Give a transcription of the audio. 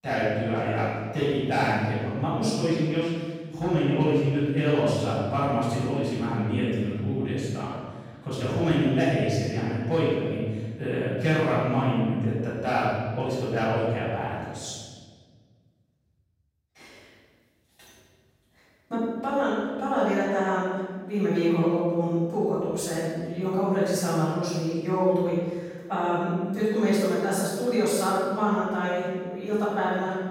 ja teki tämän mä uskoisin, jos Khomeini olisi nyt elossa, varmasti olisi vähän miettinyt uudestaan, koska Humeinin läheiset ja hänen poikakin äh, kerran maininut, että tämä olisiko tämä oikea päätös. Mä palaan, palaan vielä tähän viime viikonlopun puukotukseen, jonka uhriksi Salman Rushdie joutui. Ä, nyt kun me istumme tässä studiossa maanantai-iltapäivänä,